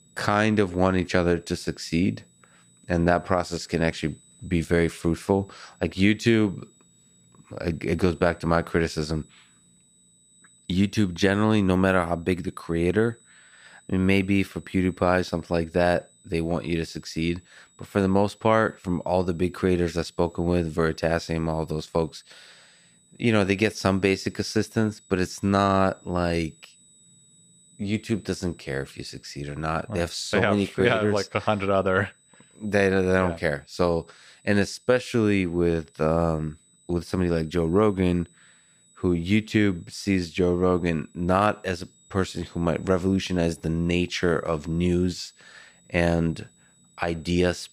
kind of want each other to succeed, and that process can actually be very fruitful. Like YouTube, it goes back to my criticism. YouTube generally, no matter how big the creator, I mean, maybe for PewDiePie something like that. They want you to succeed, but for the most part, from all the big creators I've spoken with, Veritasium, all of those folks, you know, they get some basic assistance, but it's not like YouTube doesn't care if you succeed or not. They have so they have, many creators, yeah, like a hundred other. That, they yeah. don't care. So, and especially with um with somebody like Joe Rogan, who YouTube sees Joe Rogan not as a person who might revolutionize the nature of news. And idea